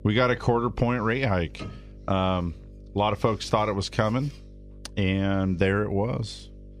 we got a quarter point rate hike um, a lot of folks thought it was coming and there it was